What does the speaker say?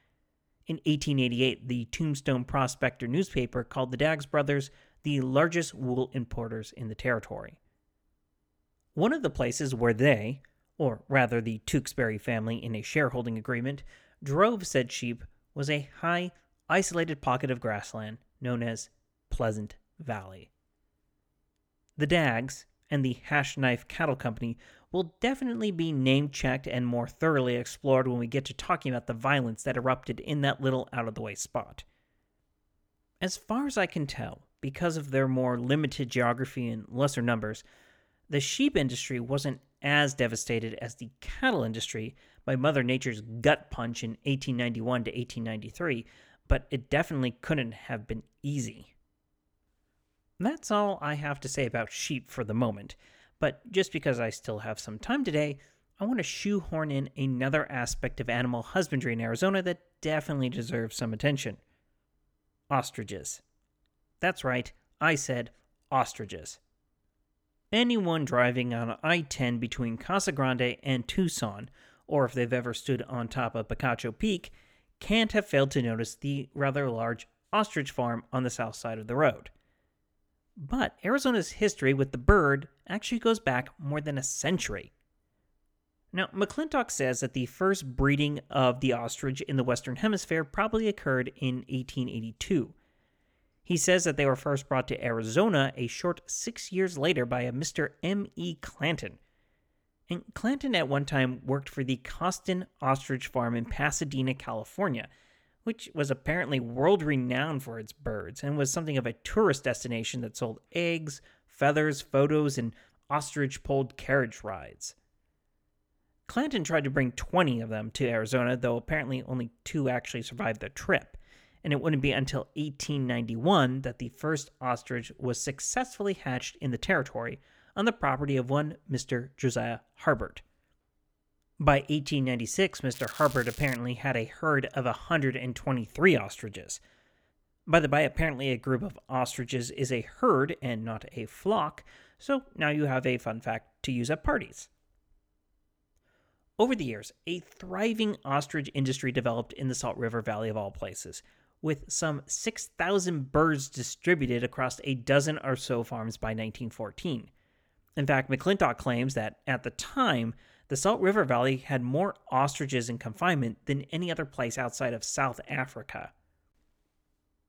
In 1888, the Tombstone Prospector newspaper called the Dags brothers the largest wool importers in the territory. One of the places where they, or rather the Tewksbury family in a shareholding agreement, drove said sheep was a high, isolated pocket of grassland known as Pleasant Valley. The Dags and the Hashknife Cattle Company will definitely be name checked and more thoroughly explored when we get to talking about the violence that erupted in that little out of the way spot. As far as I can tell, because of their more limited geography and lesser numbers, the sheep industry wasn't as devastated as the cattle industry by Mother Nature's gut punch in 1891 to 1893, but it definitely couldn't have been easy. And that's all I have to say about sheep for the moment, but just because I still have some time today, I want to shoehorn in another aspect of animal husbandry in Arizona that definitely deserves some attention ostriches. That's right, I said ostriches. Anyone driving on I 10 between Casa Grande and Tucson, or if they've ever stood on top of Picacho Peak, can't have failed to notice the rather large ostrich farm on the south side of the road. But Arizona's history with the bird actually goes back more than a century. Now, McClintock says that the first breeding of the ostrich in the Western Hemisphere probably occurred in 1882. He says that they were first brought to Arizona a short six years later by a Mr. M. E. Clanton. And Clanton at one time worked for the Coston Ostrich Farm in Pasadena, California, which was apparently world-renowned for its birds and was something of a tourist destination that sold eggs, feathers, photos, and ostrich-pulled carriage rides. Clanton tried to bring 20 of them to Arizona, though apparently only two actually survived the trip. And it wouldn't be until 1891 that the first ostrich was successfully hatched in the territory on the property of one Mr. Josiah Harbert. By 1896, Mr. Harbert apparently had a herd of 123 ostriches. By the by, apparently a group of ostriches is a herd and not a flock, so now you have a fun fact to use at parties. Over the years, a thriving ostrich industry developed in the Salt River Valley of all places. With some 6,000 birds distributed across a dozen or so farms by 1914. In fact, McClintock claims that at the time, the Salt River Valley had more ostriches in confinement than any other place outside of South Africa.